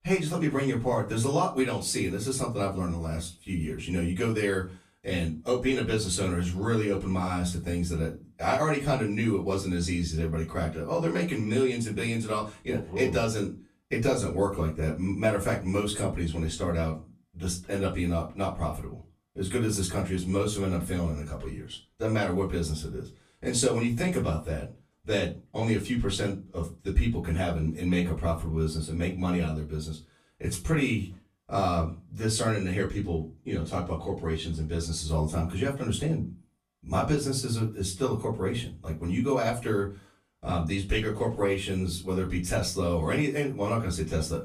hey, just let me bring your part, there's a lot we don't see. And this is something I've learned in the last few years. You know, you go there. And being a business owner has really opened my eyes to things that I, I already kind of knew. It wasn't as easy as everybody cracked it. Oh, they're making millions and billions at all. You know, Ooh. it doesn't. It doesn't work like that. Matter of fact, most companies when they start out just end up being not, not profitable. As good as this country is, most of them end up failing in a couple of years. Doesn't matter what business it is. And so when you think about that, that only a few percent of the people can have and, and make a profitable business and make money out of their business, it's pretty uh, discerning to hear people. You know, talk about corporations and businesses all the time because you have to understand my business is, a, is still a corporation. Like when you go after um, these bigger corporations, whether it be Tesla or any, any well, I'm not going to say Tesla,